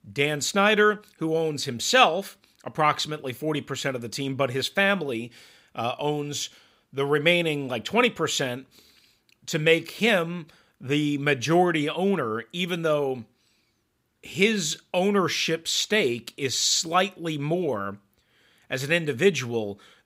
Dan Snyder who owns himself approximately 40% of the team but his family uh, owns the remaining like 20% to make him the majority owner even though his ownership stake is slightly more as an individual